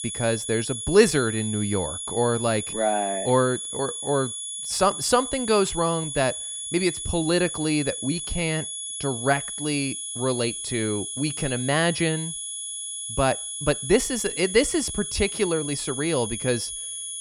because there's a blizzard in new york or like right. or or or some, something goes wrong that Maybe it's politically that we can't directly relate to. We can imagine, but but this is it, this is particularly surreal because